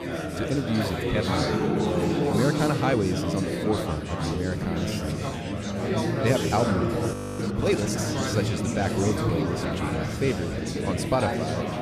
to interviews of Keb Moe, Americana Highways is on the forefront of the Americana scene. They have album reviews, playlists, such as the Back Roads playlist, which is my favorite, on Spotify,